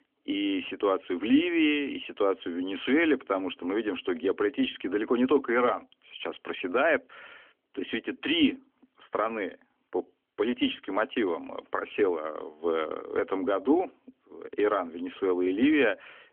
И ситуацию в Ливии, и ситуацию в Венесуэле, потому что мы видим, что геополитически далеко не только Иран сейчас проседает. То есть, видите, три страны по политическим мотивам просела в этом году, Иран, Венесуэла и Ливия,